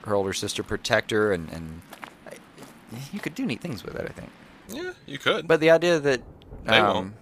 her older sister protect her, and and I, you could do neat things with it. I think. Yeah, you could. But the idea that um, they